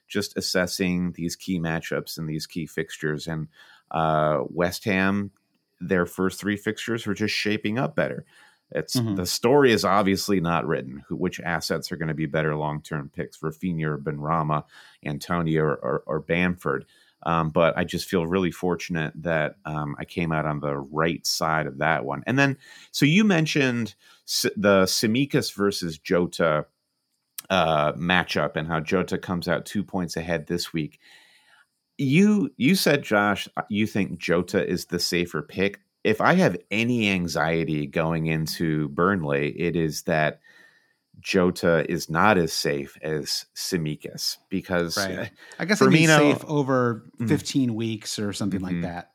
just assessing these key matchups and these key fixtures. And uh West Ham, their first three fixtures are just shaping up better. It's mm-hmm. the story is obviously not written. Who, which assets are going to be better long term picks for or Ben Rama, Antonio or, or, or Bamford? Um, but I just feel really fortunate that um, I came out on the right side of that one. And then, so you mentioned S- the simicus versus Jota uh, matchup and how Jota comes out two points ahead this week. You you said, Josh, you think Jota is the safer pick. If I have any anxiety going into Burnley, it is that Jota is not as safe as Simicus because right. you know, I guess it's I mean safe over mm. 15 weeks or something mm-hmm. like that,